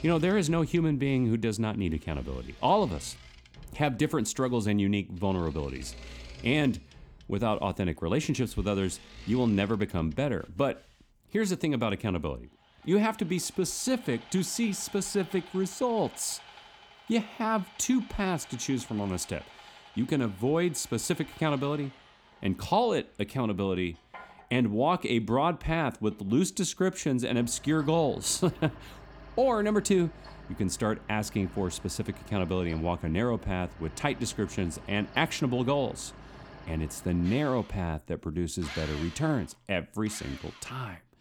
You know, there is no human being who does not need accountability. All of us have different struggles and unique vulnerabilities. And without authentic relationships with others, you will never become better. But here's the thing about accountability you have to be specific to see specific results. You have two paths to choose from on this step. You can avoid specific accountability and call it accountability. And walk a broad path with loose descriptions and obscure goals. or number two, you can start asking for specific accountability and walk a narrow path with tight descriptions and actionable goals. And it's the narrow path that produces better returns every single time.